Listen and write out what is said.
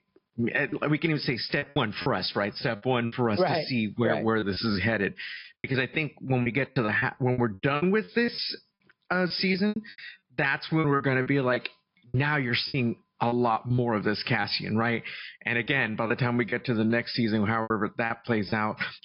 we can even say step one for us right step one for us right. to see where right. where this is headed because i think when we get to the hat when we're done with this uh season that's when we're going to be like now you're seeing a lot more of this cassian right and again by the time we get to the next season however that plays out